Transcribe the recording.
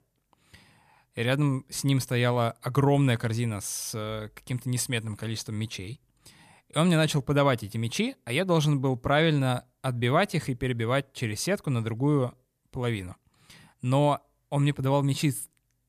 и рядом с ним стояла огромная корзина с каким-то несметным количеством мечей. И он мне начал подавать эти мечи, а я должен был правильно отбивать их и перебивать через сетку на другую половину. Но он мне подавал мечи с